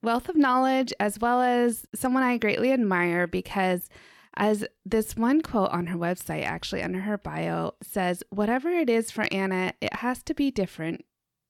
wealth of knowledge as well as someone I greatly admire because. As this one quote on her website, actually under her bio, says, Whatever it is for Anna, it has to be different.